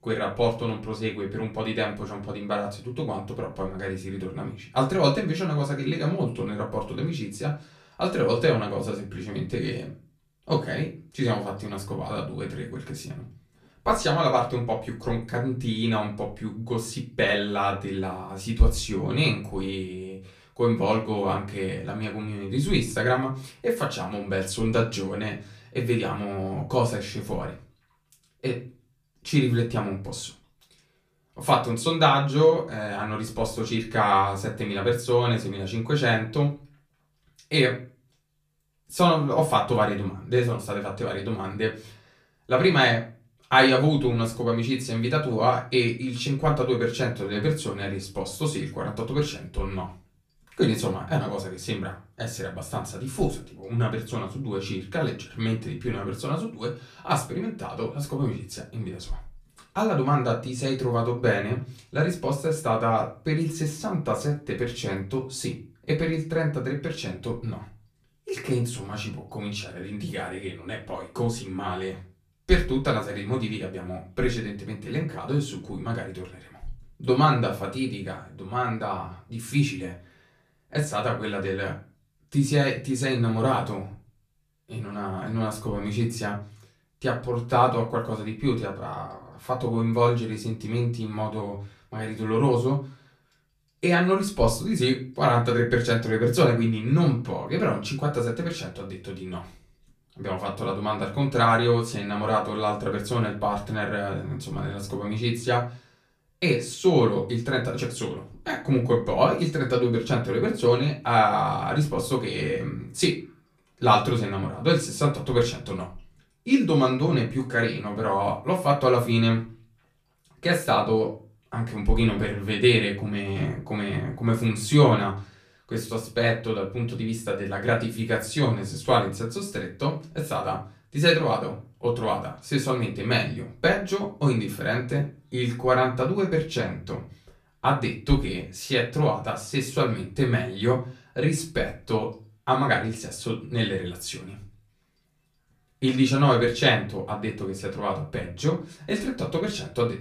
quel rapporto non prosegue per un po' di tempo c'è un po' di imbarazzo e tutto quanto, però poi magari si ritorna amici. Altre volte invece è una cosa che lega molto nel rapporto d'amicizia, altre volte è una cosa semplicemente che. Ok, ci siamo fatti una scopata, due, tre, quel che siano. Passiamo alla parte un po' più croncantina, un po' più gossipella della situazione in cui coinvolgo anche la mia community su Instagram e facciamo un bel sondaggione e vediamo cosa esce fuori. E ci riflettiamo un po' su. Ho fatto un sondaggio, eh, hanno risposto circa 7.000 persone, 6.500 e... Sono, ho fatto varie domande. Sono state fatte varie domande. La prima è: Hai avuto una scopa amicizia in vita tua? E il 52% delle persone ha risposto sì, il 48% no. Quindi insomma è una cosa che sembra essere abbastanza diffusa: Tipo una persona su due circa, leggermente di più di una persona su due, ha sperimentato la scopa amicizia in vita sua. Alla domanda: Ti sei trovato bene? La risposta è stata per il 67% sì e per il 33% no. Il che insomma ci può cominciare ad indicare che non è poi così male? Per tutta una serie di motivi che abbiamo precedentemente elencato e su cui magari torneremo. Domanda fatidica, domanda difficile è stata quella del ti sei, ti sei innamorato? In una, in una scopa amicizia? Ti ha portato a qualcosa di più? Ti ha, ha fatto coinvolgere i sentimenti in modo magari doloroso? E hanno risposto di sì: 43% delle persone, quindi non poche. Però un 57% ha detto di no. Abbiamo fatto la domanda al contrario: si è innamorato l'altra persona, il partner. Insomma, nella scopa amicizia. E solo il 30%: cioè solo eh, comunque un po': il 32% delle persone ha risposto che sì. L'altro si è innamorato. E il 68% no. Il domandone più carino, però l'ho fatto alla fine: che è stato anche un pochino per vedere come, come, come funziona questo aspetto dal punto di vista della gratificazione sessuale in senso stretto, è stata ti sei trovato o trovata sessualmente meglio, peggio o indifferente? Il 42% ha detto che si è trovata sessualmente meglio rispetto a magari il sesso nelle relazioni. Il 19% ha detto che si è trovato a peggio e il 38% ha